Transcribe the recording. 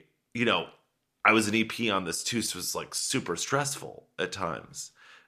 you know i was an ep on this too so it's like super stressful at times